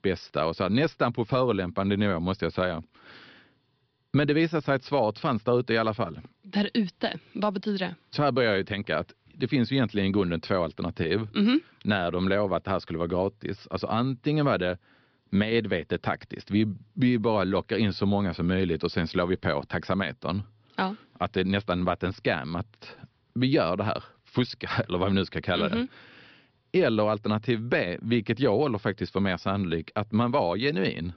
bästa. Och så nästan på förelämpande nivå måste jag säga. Men det visar sig att svaret fanns där ute i alla fall. Där ute? Vad betyder det? Så här börjar jag ju tänka att det finns ju egentligen i grunden två alternativ. Mm-hmm. När de lovade att det här skulle vara gratis. Alltså antingen var det medvetet taktiskt. Vi, vi bara lockar in så många som möjligt och sen slår vi på taxametern. Ja. Att det nästan varit en scam att vi gör det här. Fuska eller vad vi nu ska kalla det. Mm-hmm eller alternativ B, vilket jag håller faktiskt för mer sannolikt, att man var genuin.